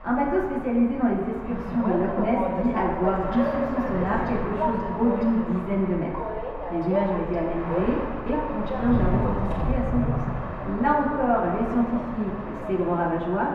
un bateau spécialisé dans les excursions du Loch Ness dit avoir vu sur son sonar quelque chose gros d'une dizaine de mètres. Les images ont été analysées et confirment leur authenticité à 100%. Là encore, les scientifiques, ces gros rabageois,